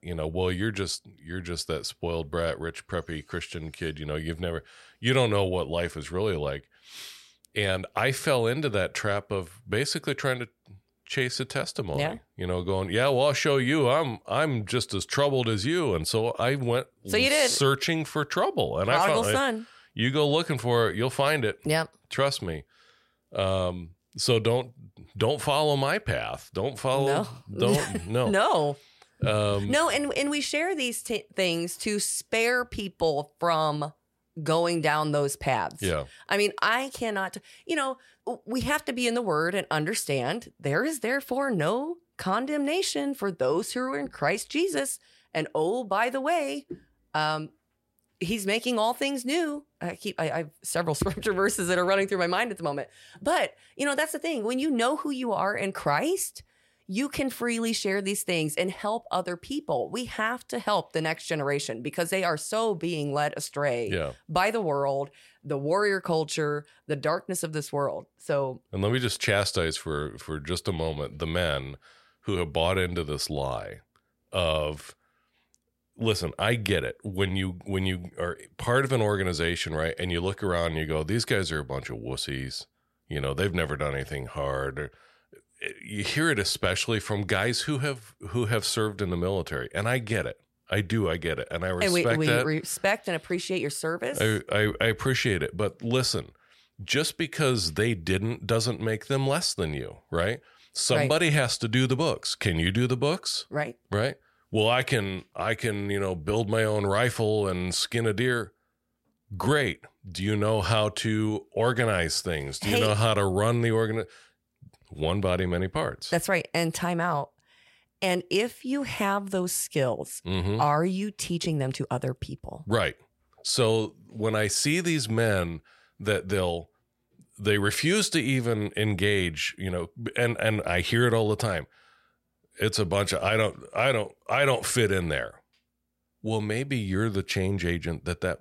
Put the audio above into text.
you know well you're just you're just that spoiled brat rich preppy christian kid you know you've never you don't know what life is really like and i fell into that trap of basically trying to chase a testimony yeah. you know going yeah well i'll show you i'm i'm just as troubled as you and so i went so you searching did. for trouble and Raudible i thought like, you go looking for it you'll find it yeah trust me um so don't, don't follow my path. Don't follow. No, don't, no, no. Um, no and, and we share these t- things to spare people from going down those paths. Yeah. I mean, I cannot, you know, we have to be in the word and understand there is therefore no condemnation for those who are in Christ Jesus. And oh, by the way, um, He's making all things new. I keep—I I have several scripture verses that are running through my mind at the moment. But you know, that's the thing: when you know who you are in Christ, you can freely share these things and help other people. We have to help the next generation because they are so being led astray yeah. by the world, the warrior culture, the darkness of this world. So, and let me just chastise for for just a moment the men who have bought into this lie of. Listen, I get it. When you when you are part of an organization, right? And you look around and you go, these guys are a bunch of wussies. You know, they've never done anything hard. Or, you hear it especially from guys who have who have served in the military. And I get it. I do, I get it, and I respect and we, and we that. We respect and appreciate your service. I, I, I appreciate it, but listen, just because they didn't doesn't make them less than you, right? Somebody right. has to do the books. Can you do the books? Right. Right? Well, I can, I can, you know, build my own rifle and skin a deer. Great. Do you know how to organize things? Do you hey, know how to run the organ? One body, many parts. That's right. And time out. And if you have those skills, mm-hmm. are you teaching them to other people? Right. So when I see these men, that they'll, they refuse to even engage. You know, and and I hear it all the time. It's a bunch of I don't I don't I don't fit in there. Well, maybe you're the change agent that that